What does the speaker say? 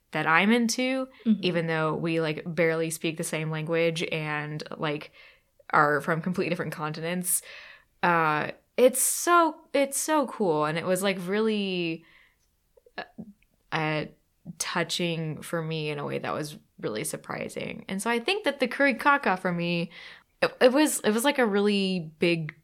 that i'm into mm-hmm. even though we like barely speak the same language and like are from completely different continents uh it's so it's so cool and it was like really uh, touching for me in a way that was really surprising and so i think that the curry kaka for me it, it was it was like a really big